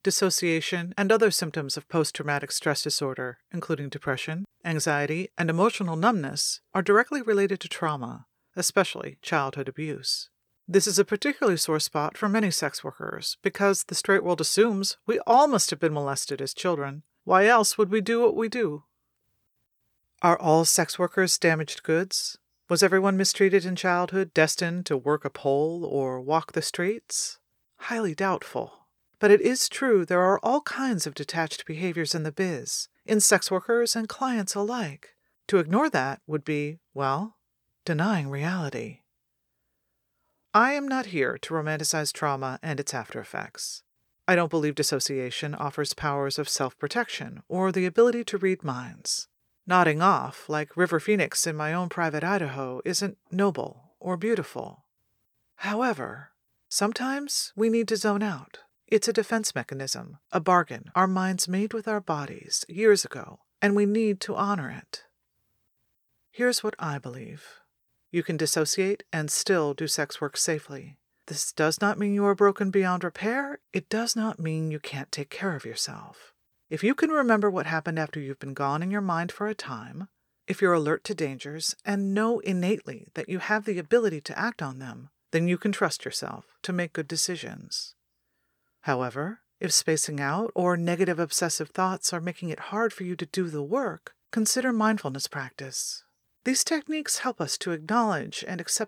Dissociation and other symptoms of post traumatic stress disorder, including depression, anxiety, and emotional numbness, are directly related to trauma, especially childhood abuse. This is a particularly sore spot for many sex workers because the straight world assumes we all must have been molested as children. Why else would we do what we do? Are all sex workers damaged goods? Was everyone mistreated in childhood, destined to work a pole or walk the streets? Highly doubtful. But it is true there are all kinds of detached behaviors in the biz, in sex workers and clients alike. To ignore that would be, well, denying reality. I am not here to romanticize trauma and its after effects. I don't believe dissociation offers powers of self protection or the ability to read minds. Nodding off like River Phoenix in my own private Idaho isn't noble or beautiful. However, Sometimes we need to zone out. It's a defense mechanism, a bargain our minds made with our bodies years ago, and we need to honor it. Here's what I believe. You can dissociate and still do sex work safely. This does not mean you are broken beyond repair. It does not mean you can't take care of yourself. If you can remember what happened after you've been gone in your mind for a time, if you're alert to dangers and know innately that you have the ability to act on them, then you can trust yourself to make good decisions. However, if spacing out or negative obsessive thoughts are making it hard for you to do the work, consider mindfulness practice. These techniques help us to acknowledge and